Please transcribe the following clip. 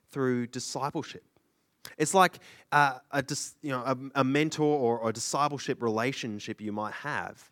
through discipleship. It's like a, a, dis, you know, a, a mentor or a discipleship relationship you might have.